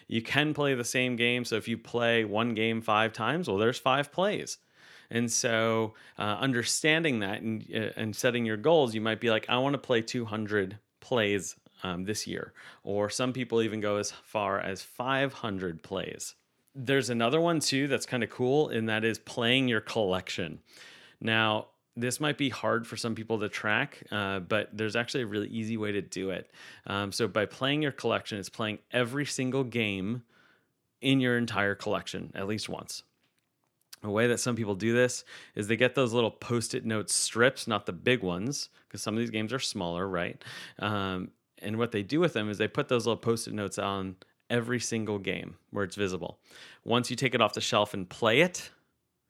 You can play the same game, so if you play one game 5 times, well there's 5 plays. And so uh understanding that and uh, and setting your goals, you might be like I want to play 200 plays um this year. Or some people even go as far as 500 plays. There's another one too that's kind of cool, and that is playing your collection. Now, this might be hard for some people to track, uh, but there's actually a really easy way to do it. Um, so, by playing your collection, it's playing every single game in your entire collection at least once. A way that some people do this is they get those little post it note strips, not the big ones, because some of these games are smaller, right? Um, and what they do with them is they put those little post it notes on every single game where it's visible once you take it off the shelf and play it